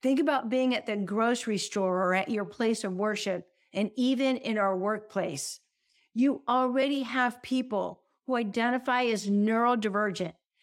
Think about being at the grocery store or at your place of worship. And even in our workplace, you already have people who identify as neurodivergent.